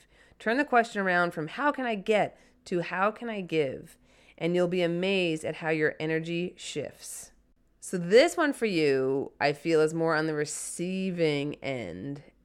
Turn the question around from how can I get to how can I give, and you'll be amazed at how your energy shifts. So, this one for you, I feel, is more on the receiving end